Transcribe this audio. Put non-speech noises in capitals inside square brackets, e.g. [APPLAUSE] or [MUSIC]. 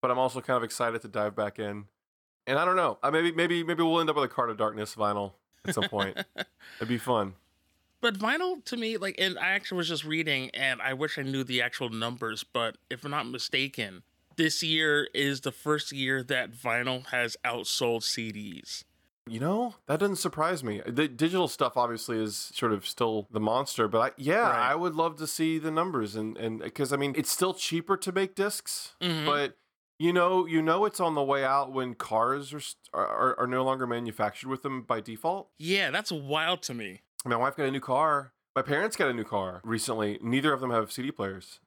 but I'm also kind of excited to dive back in. And I don't know, uh, maybe, maybe, maybe we'll end up with a Card of Darkness vinyl at some [LAUGHS] point. It'd be fun. But vinyl, to me, like, and I actually was just reading, and I wish I knew the actual numbers, but if I'm not mistaken this year is the first year that vinyl has outsold CDs you know that doesn't surprise me the digital stuff obviously is sort of still the monster but I, yeah right. I would love to see the numbers and and because I mean it's still cheaper to make discs mm-hmm. but you know you know it's on the way out when cars are, are are no longer manufactured with them by default yeah that's wild to me my wife got a new car my parents got a new car recently neither of them have CD players